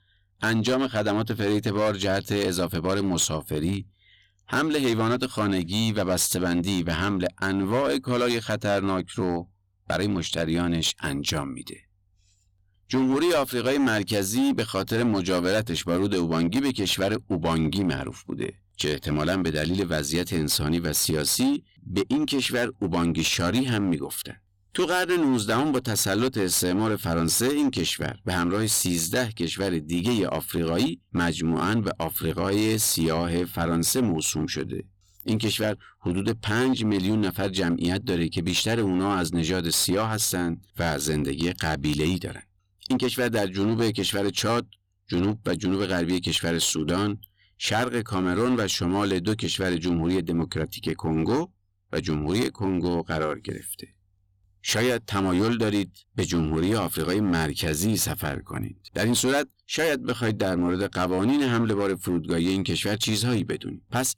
انجام خدمات فریت بار جهت اضافه بار مسافری، حمل حیوانات خانگی و بسته‌بندی و حمل انواع کالای خطرناک رو برای مشتریانش انجام میده. جمهوری آفریقای مرکزی به خاطر مجاورتش با رود اوبانگی به کشور اوبانگی معروف بوده که احتمالا به دلیل وضعیت انسانی و سیاسی به این کشور اوبانگی شاری هم میگفتند تو قرن 19 با تسلط استعمار فرانسه این کشور به همراه 13 کشور دیگه آفریقایی مجموعاً به آفریقای سیاه فرانسه موسوم شده. این کشور حدود 5 میلیون نفر جمعیت داره که بیشتر اونا از نژاد سیاه هستند و زندگی قبیله‌ای دارن. این کشور در جنوب کشور چاد، جنوب و جنوب غربی کشور سودان، شرق کامرون و شمال دو کشور جمهوری دموکراتیک کنگو و جمهوری کنگو قرار گرفته. شاید تمایل دارید به جمهوری آفریقای مرکزی سفر کنید. در این صورت شاید بخواید در مورد قوانین حمل بار فرودگاهی این کشور چیزهایی بدونید. پس